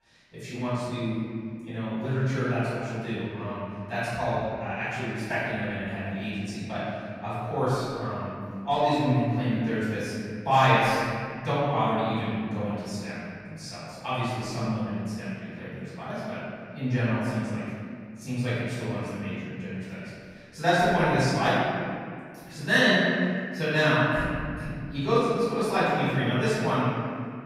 If she wants to do you know literature, that's what she'll do. Um, that's called uh, actually respecting women and having agency. But of course, um, all these women who claim that there's this bias don't bother to even go into STEM themselves. Obviously, some women in STEM do claim there's a bias, but in general seems like seems like it's the ones that major in gender studies. So that's the point of this slide. So then, so now, he goes to, let's go to slide twenty-three. Now, this one,